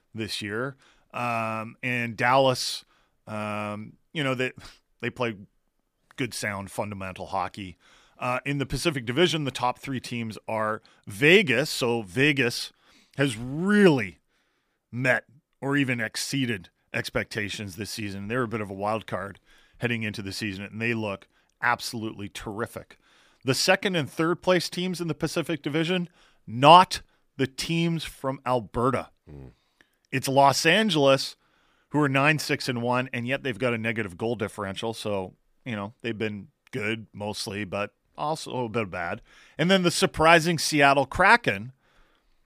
this year. Um, and Dallas, um, you know that they, they play good, sound, fundamental hockey. Uh, in the Pacific Division, the top three teams are Vegas. So Vegas has really met. Or even exceeded expectations this season. They're a bit of a wild card heading into the season, and they look absolutely terrific. The second and third place teams in the Pacific Division, not the teams from Alberta. Mm. It's Los Angeles, who are nine six and one, and yet they've got a negative goal differential. So you know they've been good mostly, but also a bit bad. And then the surprising Seattle Kraken